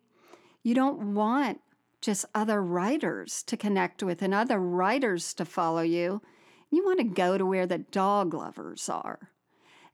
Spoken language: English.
you don't want just other writers to connect with and other writers to follow you, you want to go to where the dog lovers are.